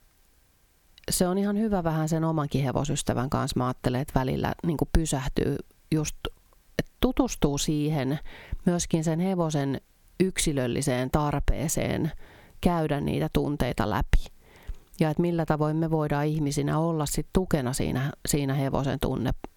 se on ihan hyvä vähän sen omankin hevosystävän kanssa, mä ajattelen, että välillä niin pysähtyy, just, että tutustuu siihen myöskin sen hevosen yksilölliseen tarpeeseen käydä niitä tunteita läpi. Ja että millä tavoin me voidaan ihmisinä olla sit tukena siinä, siinä hevosen